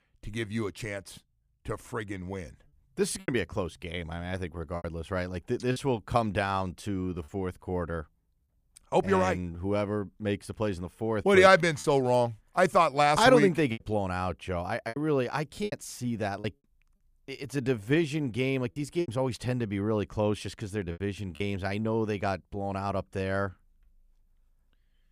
to give you a chance to friggin' win. This is going to be a close game. I mean, I think regardless, right? Like th- this will come down to the fourth quarter. Hope you're and right. Whoever makes the plays in the fourth. What I've been so wrong? I thought last. I don't week, think they get blown out, Joe. I, I really, I can't see that. Like it's a division game. Like these games always tend to be really close, just because they're division games. I know they got blown out up there,